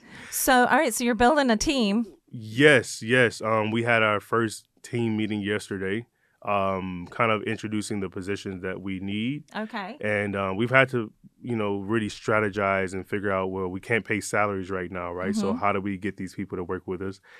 so all right so you're building a team yes yes Um, we had our first team meeting yesterday um, kind of introducing the positions that we need okay and uh, we've had to you know really strategize and figure out well we can't pay salaries right now right mm-hmm. so how do we get these people to work with us